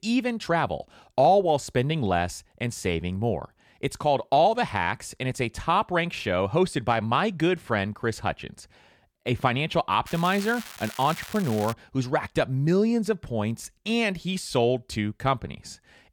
even travel, all while spending less and saving more. It's called All the Hacks, and it's a top ranked show hosted by my good friend, Chris Hutchins. A financial optimizer, an entrepreneur who's racked up millions of points and he sold two companies.